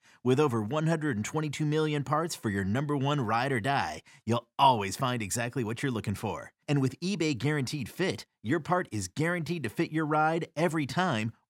With over 122 million parts for your number one ride or die, you'll always find exactly what you're looking for. And with eBay Guaranteed Fit, your part is guaranteed to fit your ride every time